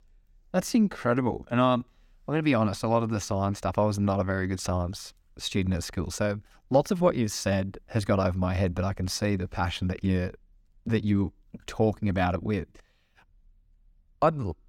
That's incredible. And um, I'm going to be honest, a lot of the science stuff, I was not a very good science. Student at school, so lots of what you've said has got over my head, but I can see the passion that you that you're talking about it with. I'd l-